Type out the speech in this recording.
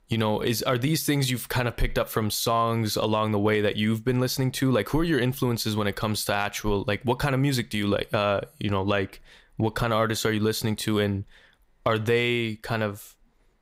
you know is are these things you've kind of picked up from songs along the way that you've been listening to like who are your influences when it comes to actual like what kind of music do you like uh, you know like what kind of artists are you listening to and are they kind of